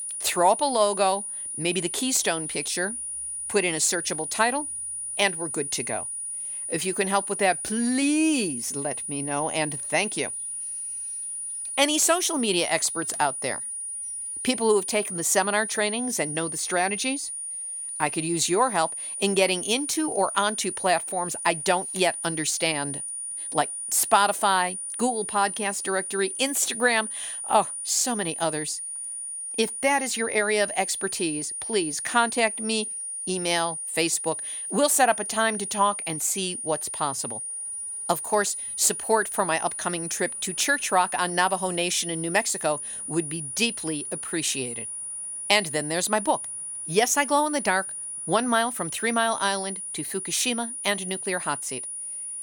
throw up a logo, maybe the Keystone picture, put in a searchable title, and we're good to go. If you can help with that, please let me know and thank you. Any social media experts out there? People who have taken the seminar trainings and know the strategies? I could use your help in getting into or onto platforms I don't yet understand, like Spotify. Google Podcast Directory, Instagram, oh, so many others. If that is your area of expertise, please contact me, email, Facebook. We'll set up a time to talk and see what's possible. Of course, support for my upcoming trip to Church Rock on Navajo Nation in New Mexico would be deeply appreciated. And then there's my book, Yes, I Glow in the Dark One Mile from Three Mile Island to Fukushima and a Nuclear Hot Seat.